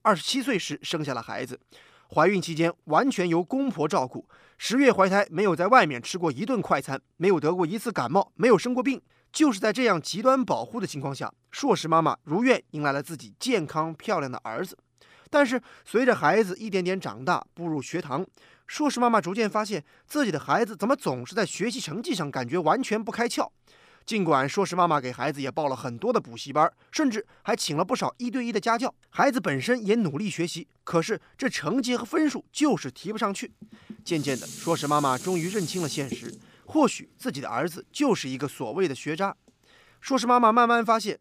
二十七岁时生下了孩子。怀孕期间完全由公婆照顾，十月怀胎，没有在外面吃过一顿快餐，没有得过一次感冒，没有生过病。就是在这样极端保护的情况下，硕士妈妈如愿迎来了自己健康漂亮的儿子。但是随着孩子一点点长大，步入学堂，硕士妈妈逐渐发现自己的孩子怎么总是在学习成绩上感觉完全不开窍。尽管硕士妈妈给孩子也报了很多的补习班，甚至还请了不少一对一的家教，孩子本身也努力学习，可是这成绩和分数就是提不上去。渐渐的，说是妈妈终于认清了现实，或许自己的儿子就是一个所谓的学渣。说是妈妈慢慢发现